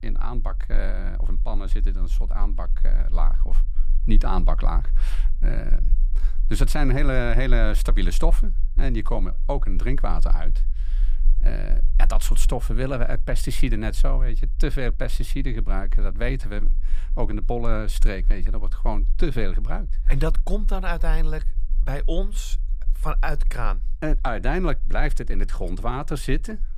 in aanbak uh, of in pannen zit een soort aanbaklaag uh, of niet aanbaklaag. Uh, dus dat zijn hele, hele stabiele stoffen. En die komen ook in drinkwater uit. Uh, en dat soort stoffen willen we uit pesticiden net zo. Weet je, te veel pesticiden gebruiken, dat weten we. Ook in de bollenstreek, weet je. dat wordt gewoon te veel gebruikt. En dat komt dan uiteindelijk bij ons... Vanuit kraan. En uiteindelijk blijft het in het grondwater zitten.